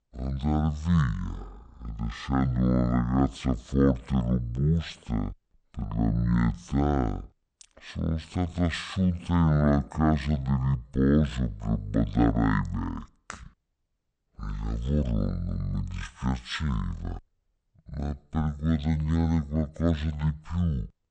andar via, ed essendo una ragazza forte e robusta per la mia età, sono stata assunta in una casa di riposo per badare ai vecchi. Il lavoro non mi dispiaceva, ma per guadagnare qualcosa di più